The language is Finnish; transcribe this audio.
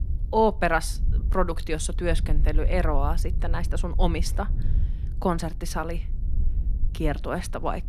oopperasproduktiossa työskentely eroaa sitten näistä sun omista konserttisalikiertoista